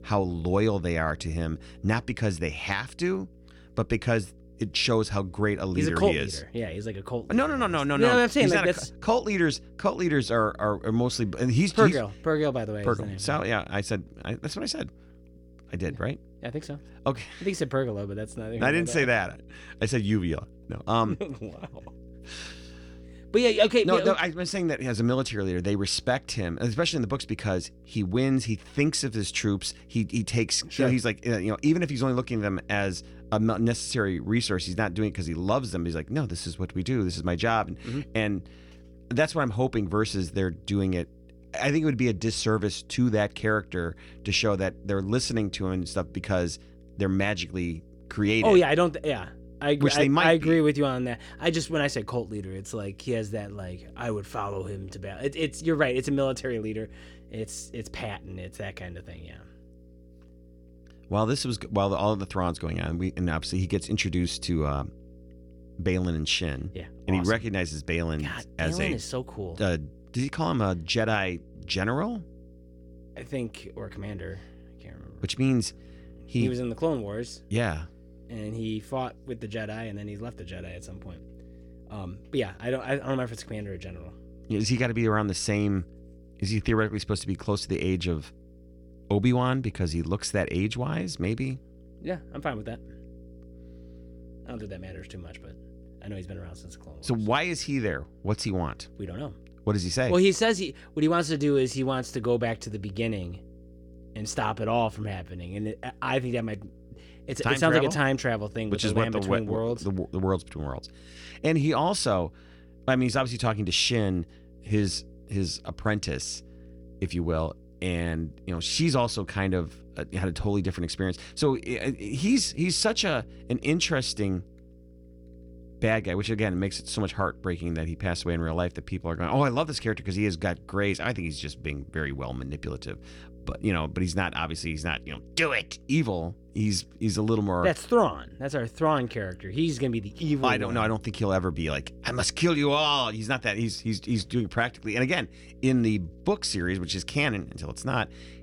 how loyal they are to him not because they have to but because it shows how great a leader he is yeah he's like a cult leader is. yeah he's like a cult leader no no no no no no you know no, like, cult leaders cult leaders are are, are mostly and he's, he's girl. Girl, by the way is so, yeah i said I, that's what i said i did right yeah, I think so okay i think he said pergola but that's not i didn't like that. say that i, I said uv no um wow but yeah okay no, but, okay. no i've been saying that as a military leader they respect him especially in the books because he wins he thinks of his troops he he takes so sure. you know, he's like you know even if he's only looking at them as a necessary resource he's not doing it because he loves them he's like no this is what we do this is my job and, mm-hmm. and that's what i'm hoping versus they're doing it I think it would be a disservice to that character to show that they're listening to him and stuff because they're magically created. Oh yeah, I don't. Th- yeah, I. Which I, they might I agree with you on that. I just when I say cult leader, it's like he has that like I would follow him to battle. It, it's you're right. It's a military leader. It's it's Patton. It's that kind of thing. Yeah. While this was while all of the thrones going on, we and obviously he gets introduced to uh, Balin and Shin. Yeah. And awesome. he recognizes Balin God, as Balin a. Is so cool. A, does he call him a Jedi general? I think, or commander. I can't remember. Which means he... He was in the Clone Wars. Yeah. And he fought with the Jedi, and then he left the Jedi at some point. Um, but yeah, I don't I don't know if it's commander or general. Is he got to be around the same... Is he theoretically supposed to be close to the age of Obi-Wan because he looks that age-wise, maybe? Yeah, I'm fine with that. I don't think that matters too much, but I know he's been around since the Clone so Wars. Why so why is he there? What's he want? We don't know. What does he say? Well, he says he. What he wants to do is he wants to go back to the beginning, and stop it all from happening. And it, I think that might. It's, time it sounds travel? like a time travel thing, which is what the worlds, the, the worlds between worlds. And he also, I mean, he's obviously talking to Shin, his his apprentice, if you will, and you know she's also kind of a, had a totally different experience. So he's he's such a an interesting. Bad guy, which again makes it so much heartbreaking that he passed away in real life that people are going, Oh, I love this character because he has got grace. I think he's just being very well manipulative. But you know, but he's not, obviously, he's not, you know, do it evil. He's he's a little more That's Thrawn. That's our Thrawn character. He's gonna be the evil. I don't know. I don't think he'll ever be like, I must kill you all. He's not that he's he's he's doing practically and again in the book series, which is canon until it's not,